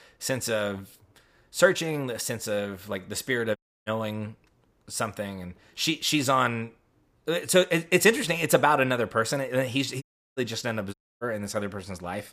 sense of searching, the sense of like the spirit of knowing something. And she she's on. So it, it's interesting. It's about another person. He's he's basically just an observer in this other person's life.